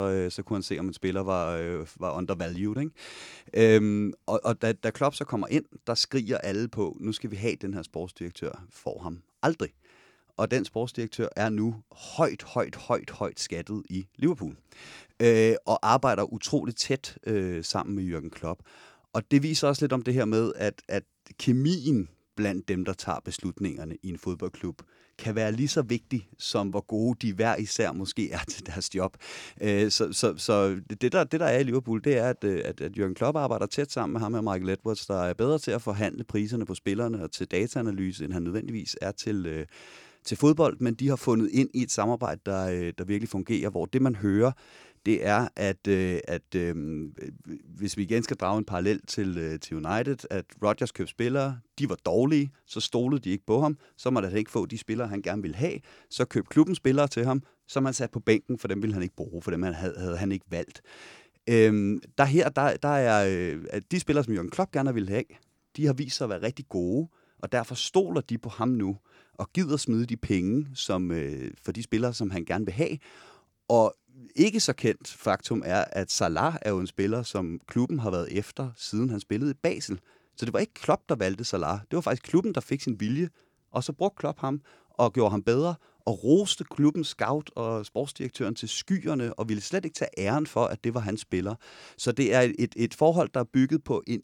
så kunne han se, om en spiller var, var undervalued. Ikke? Øhm, og og da, da klopp så kommer ind, der skriger alle på, nu skal vi have den her sportsdirektør for ham. Aldrig. Og den sportsdirektør er nu højt, højt, højt, højt, højt skattet i Liverpool. Øh, og arbejder utroligt tæt øh, sammen med Jørgen Klopp. Og det viser også lidt om det her med, at, at kemien blandt dem, der tager beslutningerne i en fodboldklub, kan være lige så vigtig som, hvor gode de hver især måske er til deres job. Øh, så så, så det, der, det, der er i Liverpool, det er, at, at, at Jørgen Klopp arbejder tæt sammen med ham og Michael Edwards, der er bedre til at forhandle priserne på spillerne og til dataanalyse, end han nødvendigvis er til. Øh, til fodbold, men de har fundet ind i et samarbejde, der, der virkelig fungerer, hvor det, man hører, det er, at, øh, at øh, hvis vi igen skal drage en parallel til øh, til United, at Rodgers købte spillere, de var dårlige, så stolede de ikke på ham, så måtte han ikke få de spillere, han gerne ville have, så køb klubben spillere til ham, så man satte på bænken, for dem ville han ikke bruge, for dem han havde, havde han ikke valgt. Øh, der her, der, der er øh, de spillere, som Jørgen Klopp gerne ville have, de har vist sig at være rigtig gode, og derfor stoler de på ham nu og gider smide de penge som, øh, for de spillere, som han gerne vil have. Og ikke så kendt faktum er, at Salah er jo en spiller, som klubben har været efter, siden han spillede i Basel. Så det var ikke Klopp, der valgte Salah. Det var faktisk klubben, der fik sin vilje. Og så brugte Klopp ham og gjorde ham bedre og roste klubben scout og sportsdirektøren til skyerne og ville slet ikke tage æren for, at det var hans spiller. Så det er et, et forhold, der er bygget på en